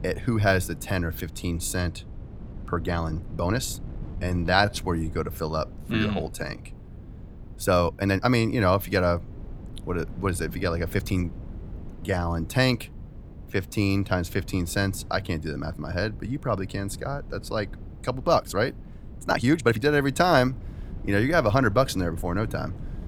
at who has the 10 or 15 cent per gallon bonus and that's where you go to fill up for mm-hmm. your whole tank so, and then, I mean, you know, if you got a, what a, what is it? If you got like a 15 gallon tank, 15 times 15 cents, I can't do the math in my head, but you probably can, Scott. That's like a couple bucks, right? It's not huge, but if you did it every time, you know, you have a hundred bucks in there before no time